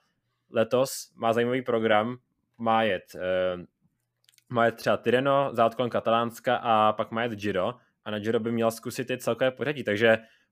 letos má zajímavý program, má jet Majet je třeba Tyreno, zátkon Katalánska a pak majet Giro. Jiro. A na Giro by měl zkusit i celkové pořadí. Takže